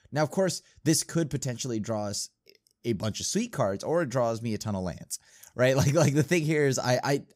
Now, of course, this could potentially draw us. A bunch of sweet cards, or it draws me a ton of lands, right? Like, like the thing here is, I, I,